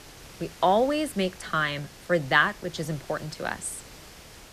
We always make time for that which is important to us.